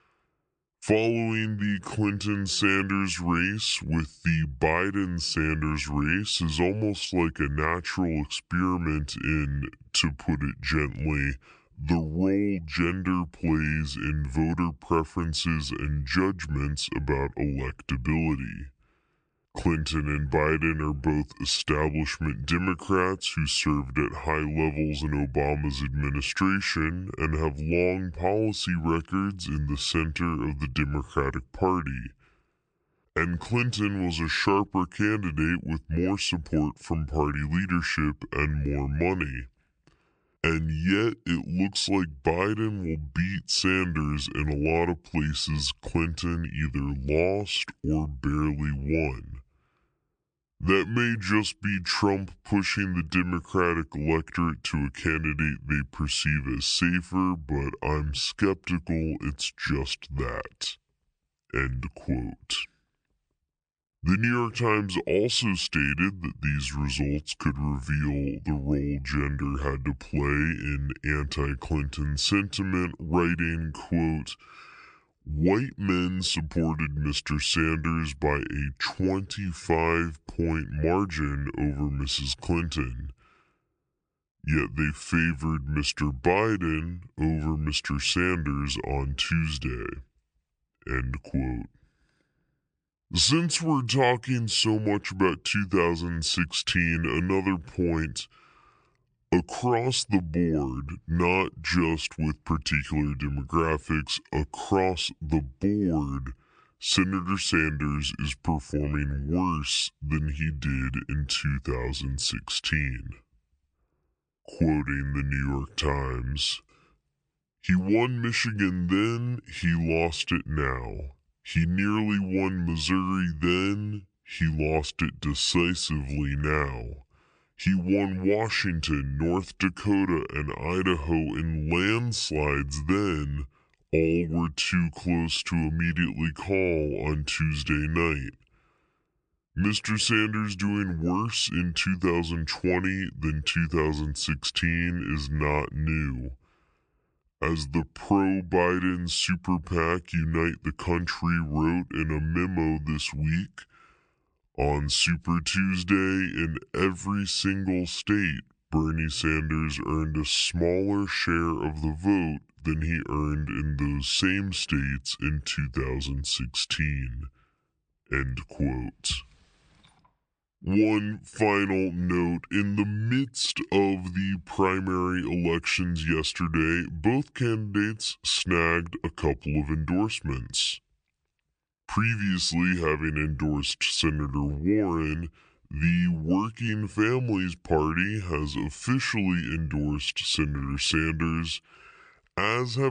Following the Clinton Sanders race with the Biden Sanders race is almost like a natural experiment in, to put it gently, the role gender plays in voter preferences and judgments about electability. Clinton and Biden are both establishment Democrats who served at high levels in Obama's administration and have long policy records in the center of the Democratic Party. And Clinton was a sharper candidate with more support from party leadership and more money. And yet, it looks like Biden will beat Sanders in a lot of places Clinton either lost or barely won. That may just be Trump pushing the Democratic electorate to a candidate they perceive as safer, but I'm skeptical it's just that. End quote. The New York Times also stated that these results could reveal the role gender had to play in anti-Clinton sentiment, writing, quote, White men supported Mr. Sanders by a twenty-five point margin over Mrs. Clinton. Yet they favored Mr. Biden over Mr. Sanders on Tuesday. End quote. Since we're talking so much about 2016, another point. Across the board, not just with particular demographics, across the board, Senator Sanders is performing worse than he did in 2016. Quoting the New York Times, he won Michigan then, he lost it now. He nearly won Missouri then, he lost it decisively now. He won Washington, North Dakota, and Idaho in landslides then, all were too close to immediately call on Tuesday night. Mr. Sanders doing worse in 2020 than 2016 is not new. As the pro Biden super PAC Unite the Country wrote in a memo this week, on Super Tuesday, in every single state, Bernie Sanders earned a smaller share of the vote than he earned in those same states in 2016. End quote. One final note. In the midst of the primary elections yesterday, both candidates snagged a couple of endorsements. Previously, having endorsed Senator Warren, the Working Families Party has officially endorsed Senator Sanders. As